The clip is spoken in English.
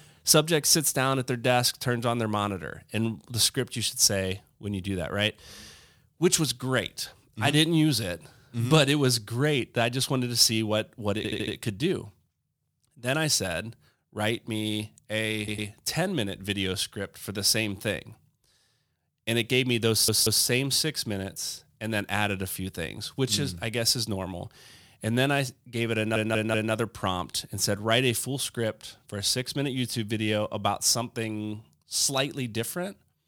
subject sits down at their desk turns on their monitor and the script you should say when you do that right which was great mm-hmm. i didn't use it mm-hmm. but it was great that i just wanted to see what what it could do then i said write me a 10 minute video script for the same thing and it gave me those same six minutes and then added a few things, which mm. is, I guess, is normal. And then I gave it another prompt and said, write a full script for a six minute YouTube video about something slightly different.